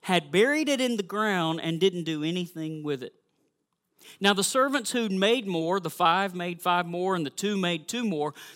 had buried it in the ground and didn't do anything with it. Now, the servants who'd made more, the five made five more and the two made two more,